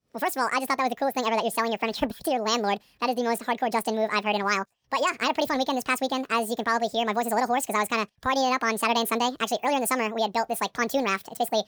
Well, first of all, I just thought that was the coolest thing ever that you're selling your furniture back to your landlord. That is the most hardcore Justin move I've heard in a while. But yeah, I had a pretty fun weekend this past weekend. as you can probably hear, my voice is a little hoarse because I was kind of partying it up on Saturday and Sunday. Actually earlier in the summer we had built this like pontoon raft. It's basically